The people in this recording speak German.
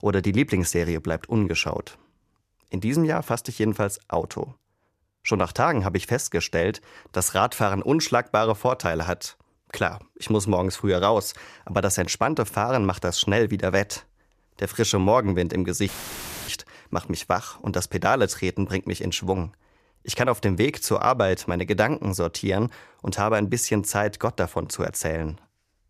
oder die Lieblingsserie bleibt ungeschaut. In diesem Jahr faste ich jedenfalls Auto. Schon nach Tagen habe ich festgestellt, dass Radfahren unschlagbare Vorteile hat. Klar, ich muss morgens früher raus, aber das entspannte Fahren macht das schnell wieder wett. Der frische Morgenwind im Gesicht macht mich wach und das Pedaletreten bringt mich in Schwung. Ich kann auf dem Weg zur Arbeit meine Gedanken sortieren und habe ein bisschen Zeit, Gott davon zu erzählen.